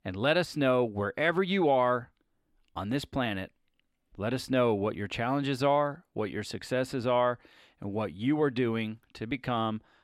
and let us know wherever you are on this planet let us know what your challenges are what your successes are and what you are doing to become